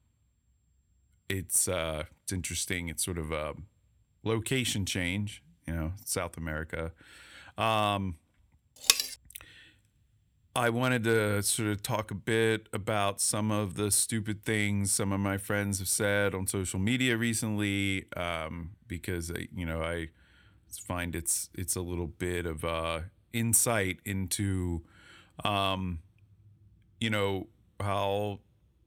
it's uh it's interesting. It's sort of a location change, you know, South America. Um I wanted to sort of talk a bit about some of the stupid things some of my friends have said on social media recently, um, because you know I find it's it's a little bit of uh, insight into, um, you know, how